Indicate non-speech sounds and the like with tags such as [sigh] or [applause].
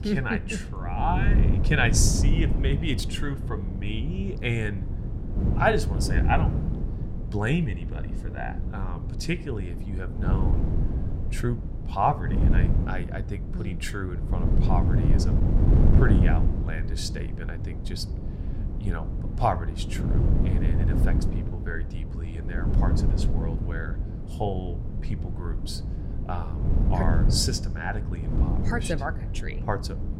can [laughs] I try? Can I see if maybe it's true for me? And I just want to say I don't blame anybody for that, um, particularly if you have known true poverty. And I, I, I think putting mm-hmm. true in front of poverty is a Pretty outlandish statement. I think just, you know, poverty poverty's true and, and it affects people very deeply. And there are parts of this world where whole people groups um are Part, systematically in Parts of our country. Parts of